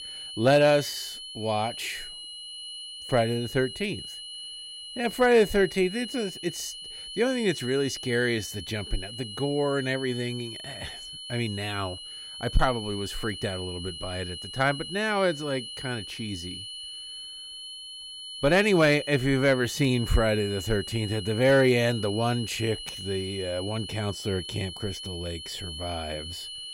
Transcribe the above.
let us watch Friday the 13th. Yeah, Friday the Thirteenth. It's a, It's the only thing that's really scary is the jumping, out, the gore, and everything. I mean, now I probably was freaked out a little bit by it at the time, but now it's like kind of cheesy. But anyway, if you've ever seen Friday the Thirteenth, at the very end, the one chick, the uh, one counselor at Camp Crystal Lake survives,